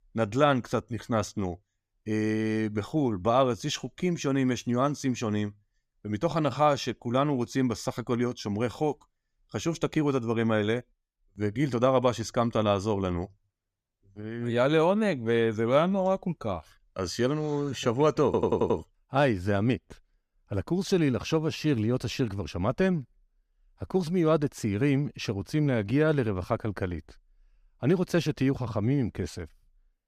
נדל"ן קצת נכנסנו. בחו"ל, בארץ, יש חוקים שונים, יש ניואנסים שונים, ומתוך הנחה שכולנו רוצים בסך הכל להיות שומרי חוק, חשוב שתכירו את הדברים האלה. וגיל, תודה רבה שהסכמת לעזור לנו. ו... היה לעונג, וזה לא היה נורא כל כך. אז שיהיה לנו שבוע טוב. היי, hey, זה עמית. על הקורס שלי לחשוב עשיר, להיות עשיר, כבר שמעתם? הקורס מיועד לצעירים שרוצים להגיע לרווחה כלכלית. אני רוצה שתהיו חכמים עם כסף.